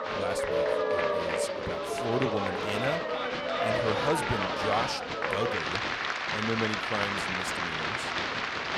last week. It is about Florida woman Anna and her husband Josh Duggar and their many crimes and misdemeanors.